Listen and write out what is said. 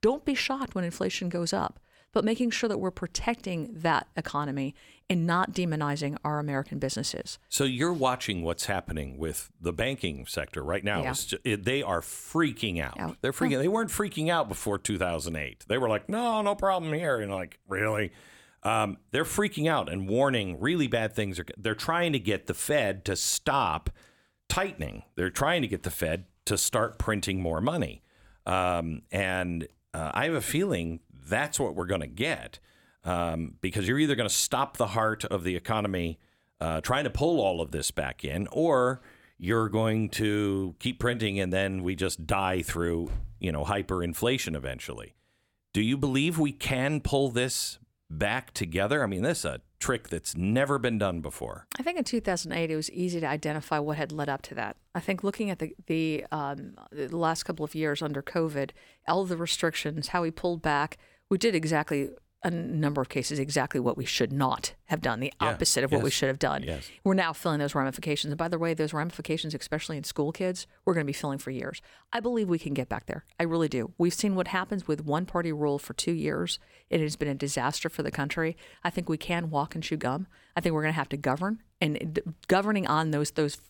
don't be shocked when inflation goes up but making sure that we're protecting that economy and not demonizing our American businesses. So you're watching what's happening with the banking sector right now. Yeah. Just, it, they are freaking out. out. They're freaking. Oh. They weren't freaking out before 2008. They were like, no, no problem here. And like, really um, they're freaking out and warning really bad things. Are, they're trying to get the fed to stop tightening. They're trying to get the fed to start printing more money. Um, and, uh, I have a feeling that's what we're going to get um, because you're either going to stop the heart of the economy uh, trying to pull all of this back in or you're going to keep printing and then we just die through, you know, hyperinflation eventually. Do you believe we can pull this back? Back together. I mean, this is a trick that's never been done before. I think in 2008, it was easy to identify what had led up to that. I think looking at the the, um, the last couple of years under COVID, all the restrictions, how we pulled back, we did exactly a number of cases exactly what we should not have done the yeah, opposite of what yes. we should have done yes. we're now filling those ramifications and by the way those ramifications especially in school kids we're going to be filling for years i believe we can get back there i really do we've seen what happens with one party rule for two years it has been a disaster for the country i think we can walk and chew gum i think we're going to have to govern and governing on those those